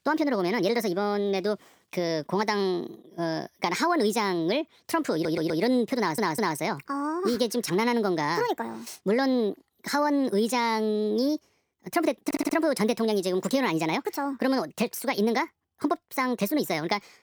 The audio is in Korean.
또 한편으로 보면은 예를 들어서 이번에도 그 공화당 어, 그러니까 하원 의장을 트럼프 이런 표도 나왔어요. 어. 이게 지금 장난하는 건가? 그러니까요. 물론 하원 의장이 트럼프 트전 대통령이 지금 국회의원은 아니잖아요. 그렇죠. 그러면 될 수가 있는가? 헌법상 될 수는 있어요. 그러니까